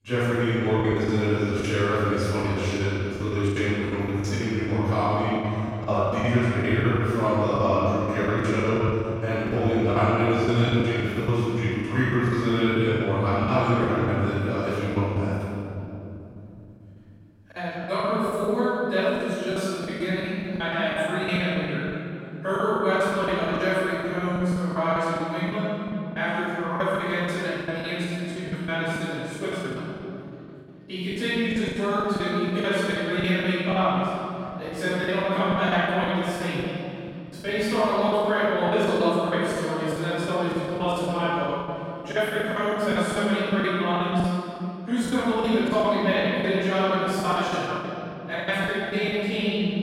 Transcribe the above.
Jeffrey Dean Morgan is in it as the sheriff, and he's funny as shit. It's really a shame that we don't get to see him do more comedy. Uh, Diedrich Bader from the uh, Drew Carey Show. And Napoleon Dynamite is in it, Gina Phillips from Jeepers Creepers is in it, and more. I highly recommend it uh, if you want to laugh. At number four, Death is Just the Beginning, I have Reanimator. Herbert West, played by Jeffrey Combs, arrives in New England after the horrific incident at the Institute of Medicine in Switzerland. He continues his work to, you guessed it, reanimate bodies, except they don't come back quite the same. It's based on a Lovecraft, well, it is a Lovecraft story, so that's always a plus in my book. Jeffrey Combs has so many great lines. Who's going to believe a talking head? Get a job in a sideshow. And after Dan Kane